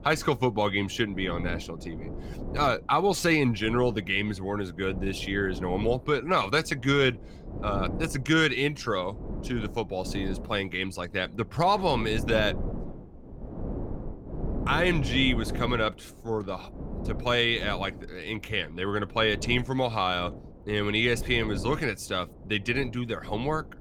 High school football games shouldn't be on national TV. uh I will say in general the games weren't as good this year as normal, but no, that's a good uh that's a good intro to the football season is playing games like that. The problem is that IMG was coming up for the to play at like in Canton. They were going to play a team from Ohio. And when espn was looking at stuff they didn't do their homework